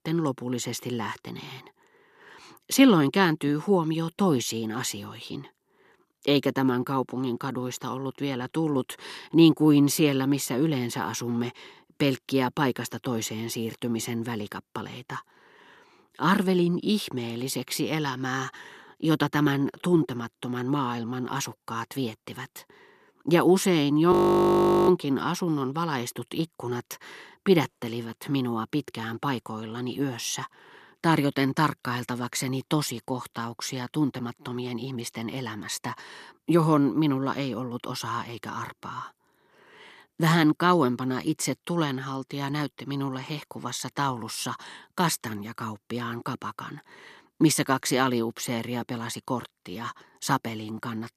lopullisesti lähteneen. Silloin kääntyy huomio toisiin asioihin. Eikä tämän kaupungin kaduista ollut vielä tullut niin kuin siellä, missä yleensä asumme, pelkkiä paikasta toiseen siirtymisen välikappaleita. Arvelin ihmeelliseksi elämää, jota tämän tuntemattoman maailman asukkaat viettivät. Ja usein jonkin asunnon valaistut ikkunat pidättelivät minua pitkään paikoillani yössä tarjoten tarkkailtavakseni tosi kohtauksia tuntemattomien ihmisten elämästä, johon minulla ei ollut osaa eikä arpaa. Vähän kauempana itse tulenhaltija näytti minulle hehkuvassa taulussa kastan ja kauppiaan kapakan, missä kaksi aliupseeria pelasi korttia, sapelin